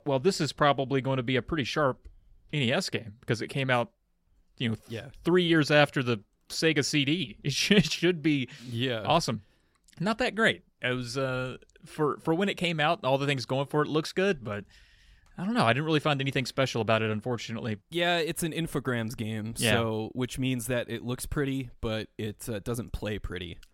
well, this is probably going to be a pretty sharp. NES game because it came out you know th- yeah. three years after the Sega CD it should, it should be yeah awesome not that great it was uh for for when it came out all the things going for it looks good but I don't know I didn't really find anything special about it unfortunately yeah it's an infograms game yeah. so which means that it looks pretty but it uh, doesn't play pretty